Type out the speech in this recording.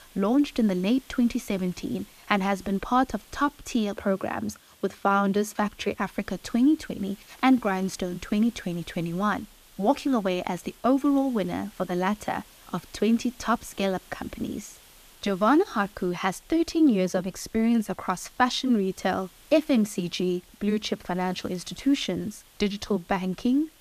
launched in the late 2017 and has been part of top tier programs with founders Factory Africa 2020 and Grindstone 2020 21, walking away as the overall winner for the latter of 20 top scale up companies. Giovanna Harku has 13 years of experience across fashion retail, FMCG, blue chip financial institutions, digital banking